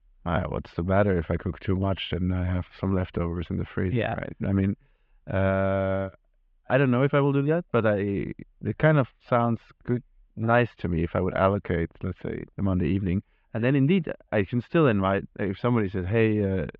I, what's the matter if I cook too much and I have some leftovers in the fridge? Yeah. Right? I mean, uh, I don't know if I will do that, but I, it kind of sounds good, nice to me if I would allocate, let's say, the Monday evening. And then indeed, I can still invite if somebody says, hey